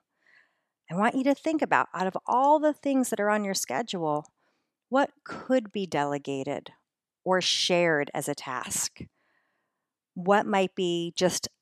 I want you to think about out of all the things that are on your schedule, what could be delegated or shared as a task? What might be just